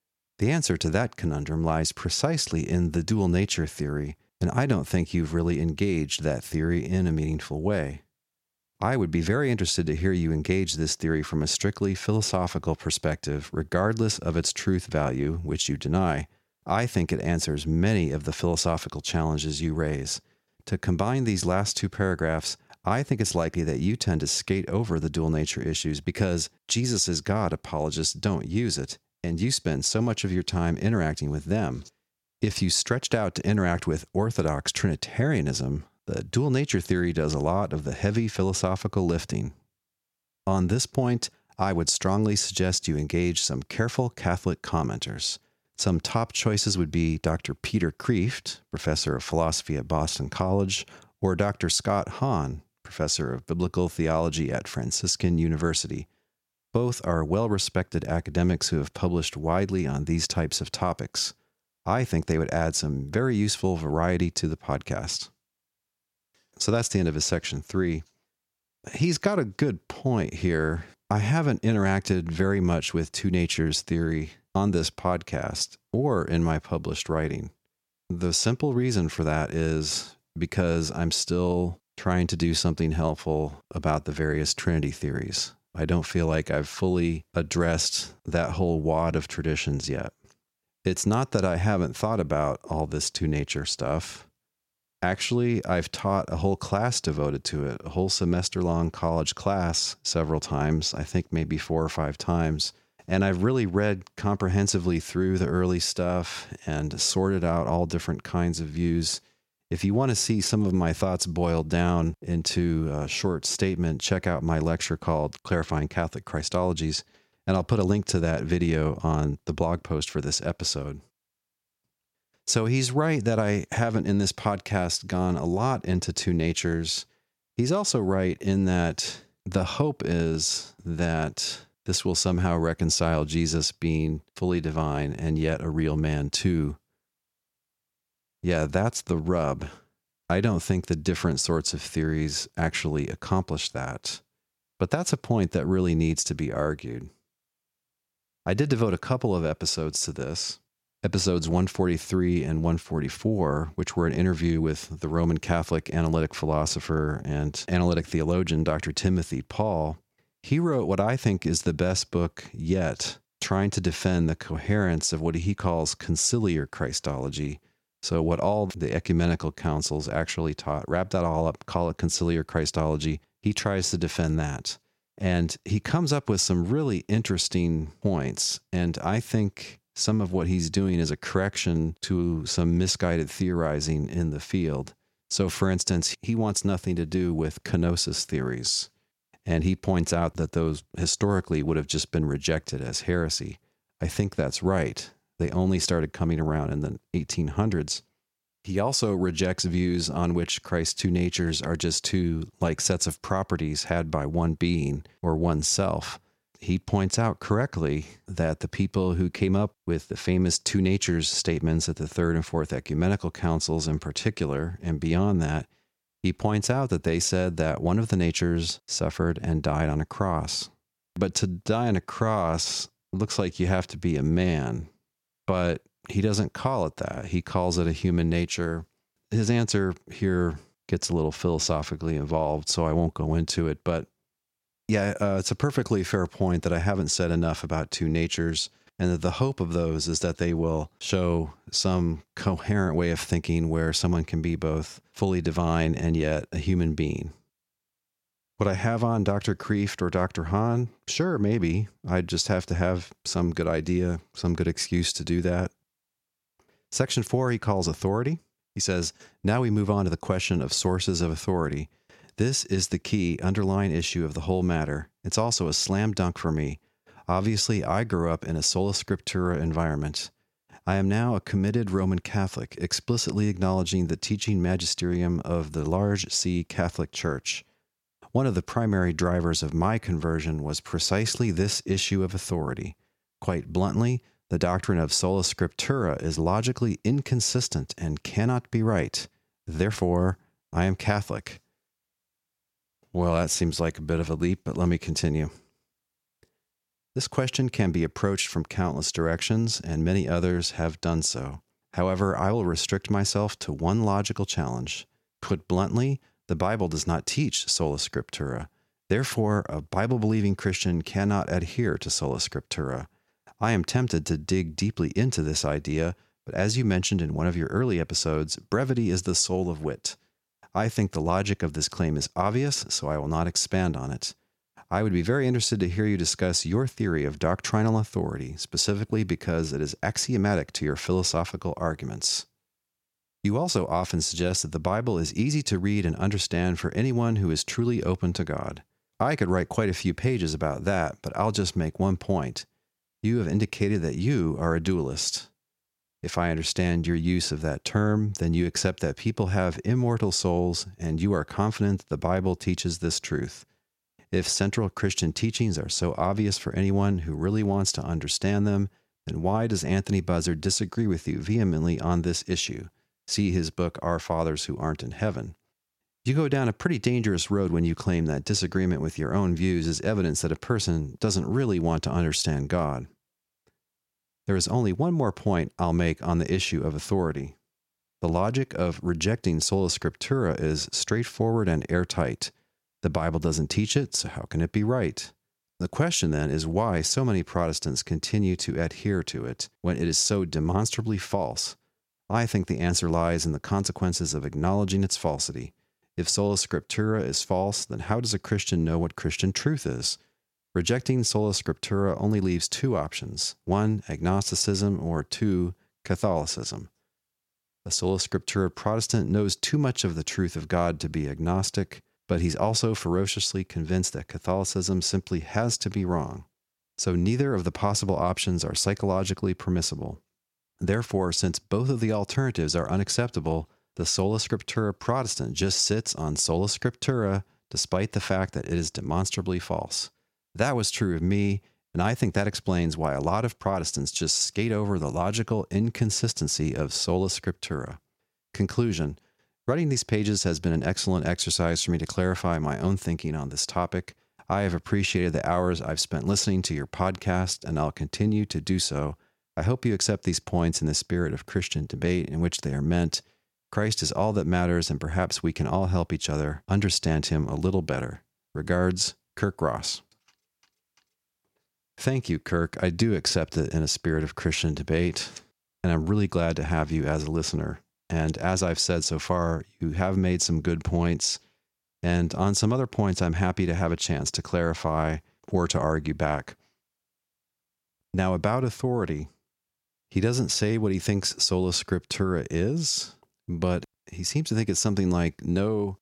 The answer to that conundrum lies precisely in the dual nature theory, and I don't think you've really engaged that theory in a meaningful way. I would be very interested to hear you engage this theory from a strictly philosophical perspective, regardless of its truth value, which you deny. I think it answers many of the philosophical challenges you raise. To combine these last two paragraphs, I think it's likely that you tend to skate over the dual nature issues because Jesus is God apologists don't use it, and you spend so much of your time interacting with them. If you stretched out to interact with Orthodox Trinitarianism, the dual nature theory does a lot of the heavy philosophical lifting. On this point, I would strongly suggest you engage some careful Catholic commenters. Some top choices would be Dr. Peter Kreeft, professor of philosophy at Boston College, or Dr. Scott Hahn, professor of biblical theology at Franciscan University. Both are well respected academics who have published widely on these types of topics. I think they would add some very useful variety to the podcast. So that's the end of his section three. He's got a good point here. I haven't interacted very much with Two Natures Theory on this podcast or in my published writing the simple reason for that is because i'm still trying to do something helpful about the various trinity theories i don't feel like i've fully addressed that whole wad of traditions yet it's not that i haven't thought about all this two nature stuff actually i've taught a whole class devoted to it a whole semester long college class several times i think maybe four or five times and I've really read comprehensively through the early stuff and sorted out all different kinds of views. If you want to see some of my thoughts boiled down into a short statement, check out my lecture called Clarifying Catholic Christologies. And I'll put a link to that video on the blog post for this episode. So he's right that I haven't in this podcast gone a lot into two natures. He's also right in that the hope is that. This will somehow reconcile Jesus being fully divine and yet a real man, too. Yeah, that's the rub. I don't think the different sorts of theories actually accomplish that. But that's a point that really needs to be argued. I did devote a couple of episodes to this. Episodes 143 and 144, which were an interview with the Roman Catholic analytic philosopher and analytic theologian, Dr. Timothy Paul. He wrote what I think is the best book yet, trying to defend the coherence of what he calls conciliar Christology. So, what all the ecumenical councils actually taught, wrap that all up, call it conciliar Christology. He tries to defend that. And he comes up with some really interesting points. And I think some of what he's doing is a correction to some misguided theorizing in the field. So, for instance, he wants nothing to do with kenosis theories and he points out that those historically would have just been rejected as heresy i think that's right they only started coming around in the 1800s he also rejects views on which christ's two natures are just two like sets of properties had by one being or one self he points out correctly that the people who came up with the famous two natures statements at the third and fourth ecumenical councils in particular and beyond that he points out that they said that one of the natures suffered and died on a cross. But to die on a cross it looks like you have to be a man. But he doesn't call it that. He calls it a human nature. His answer here gets a little philosophically involved, so I won't go into it, but yeah, uh, it's a perfectly fair point that I haven't said enough about two natures. And the hope of those is that they will show some coherent way of thinking where someone can be both fully divine and yet a human being. Would I have on Dr. Kreeft or Dr. Hahn? Sure, maybe. I'd just have to have some good idea, some good excuse to do that. Section four he calls authority. He says, now we move on to the question of sources of authority. This is the key underlying issue of the whole matter. It's also a slam dunk for me. Obviously, I grew up in a sola scriptura environment. I am now a committed Roman Catholic, explicitly acknowledging the teaching magisterium of the large C Catholic Church. One of the primary drivers of my conversion was precisely this issue of authority. Quite bluntly, the doctrine of sola scriptura is logically inconsistent and cannot be right. Therefore, I am Catholic. Well, that seems like a bit of a leap, but let me continue. This question can be approached from countless directions, and many others have done so. However, I will restrict myself to one logical challenge. Put bluntly, the Bible does not teach sola scriptura. Therefore, a Bible believing Christian cannot adhere to sola scriptura. I am tempted to dig deeply into this idea, but as you mentioned in one of your early episodes, brevity is the soul of wit. I think the logic of this claim is obvious, so I will not expand on it. I would be very interested to hear you discuss your theory of doctrinal authority, specifically because it is axiomatic to your philosophical arguments. You also often suggest that the Bible is easy to read and understand for anyone who is truly open to God. I could write quite a few pages about that, but I'll just make one point. You have indicated that you are a dualist. If I understand your use of that term, then you accept that people have immortal souls, and you are confident that the Bible teaches this truth. If central Christian teachings are so obvious for anyone who really wants to understand them, then why does Anthony Buzzard disagree with you vehemently on this issue? See his book, Our Fathers Who Aren't in Heaven. You go down a pretty dangerous road when you claim that disagreement with your own views is evidence that a person doesn't really want to understand God. There is only one more point I'll make on the issue of authority. The logic of rejecting Sola Scriptura is straightforward and airtight. The Bible doesn't teach it, so how can it be right? The question then is why so many Protestants continue to adhere to it when it is so demonstrably false? I think the answer lies in the consequences of acknowledging its falsity. If Sola Scriptura is false, then how does a Christian know what Christian truth is? Rejecting Sola Scriptura only leaves two options one, agnosticism, or two, Catholicism. A Sola Scriptura Protestant knows too much of the truth of God to be agnostic. But he's also ferociously convinced that Catholicism simply has to be wrong. So neither of the possible options are psychologically permissible. Therefore, since both of the alternatives are unacceptable, the sola scriptura Protestant just sits on sola scriptura despite the fact that it is demonstrably false. That was true of me, and I think that explains why a lot of Protestants just skate over the logical inconsistency of sola scriptura. Conclusion. Writing these pages has been an excellent exercise for me to clarify my own thinking on this topic. I have appreciated the hours I've spent listening to your podcast, and I'll continue to do so. I hope you accept these points in the spirit of Christian debate in which they are meant. Christ is all that matters, and perhaps we can all help each other understand him a little better. Regards, Kirk Ross. Thank you, Kirk. I do accept it in a spirit of Christian debate, and I'm really glad to have you as a listener. And as I've said so far, you have made some good points. And on some other points, I'm happy to have a chance to clarify or to argue back. Now, about authority, he doesn't say what he thinks sola scriptura is, but he seems to think it's something like no